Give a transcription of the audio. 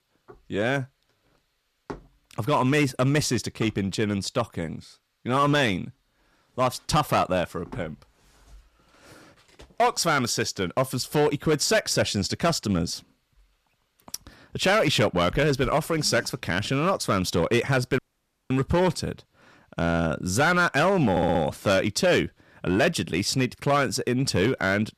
Yeah, I've got a, miss- a missus to keep in gin and stockings. You know what I mean? Life's tough out there for a pimp oxfam assistant offers 40 quid sex sessions to customers a charity shop worker has been offering sex for cash in an oxfam store it has been reported uh, zana elmore 32 allegedly sneaked clients into and